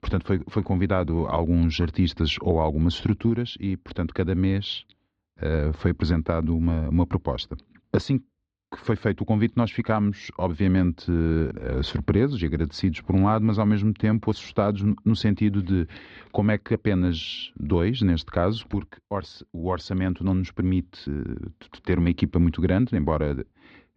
Portanto, foi, foi convidado a alguns artistas ou a algumas estruturas e, portanto, cada mês uh, foi apresentado uma, uma proposta. Assim que foi feito o convite, nós ficámos, obviamente, surpresos e agradecidos por um lado, mas ao mesmo tempo assustados no sentido de como é que apenas dois, neste caso, porque o orçamento não nos permite ter uma equipa muito grande, embora.